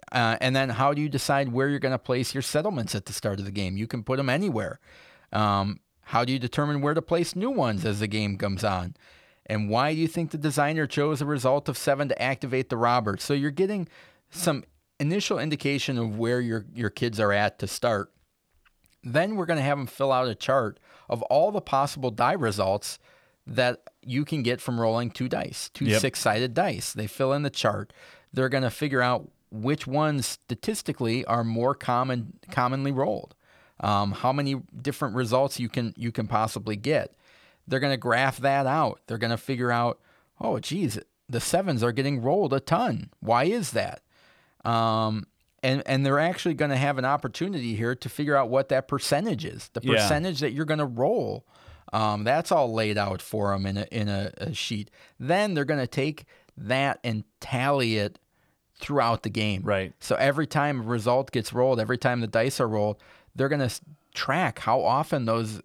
and then how do you decide where you're going to place your settlements at the start of the game? You can put them anywhere. Um, how do you determine where to place new ones as the game comes on? And why do you think the designer chose a result of seven to activate the robber? So, you're getting some initial indication of where your, your kids are at to start. Then, we're gonna have them fill out a chart of all the possible die results that you can get from rolling two dice, two yep. six sided dice. They fill in the chart, they're gonna figure out which ones statistically are more common, commonly rolled, um, how many different results you can, you can possibly get. They're going to graph that out. They're going to figure out, oh, geez, the sevens are getting rolled a ton. Why is that? Um, and, and they're actually going to have an opportunity here to figure out what that percentage is, the yeah. percentage that you're going to roll. Um, that's all laid out for them in, a, in a, a sheet. Then they're going to take that and tally it throughout the game. Right. So every time a result gets rolled, every time the dice are rolled, they're going to track how often those